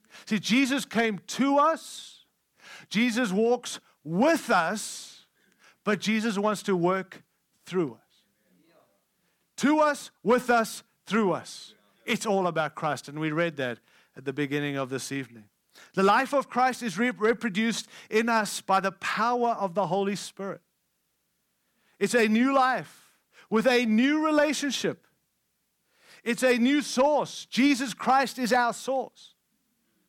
See, Jesus came to us. Jesus walks with us. But Jesus wants to work through us. To us, with us, through us. It's all about Christ. And we read that at the beginning of this evening. The life of Christ is re- reproduced in us by the power of the Holy Spirit, it's a new life. With a new relationship. It's a new source. Jesus Christ is our source.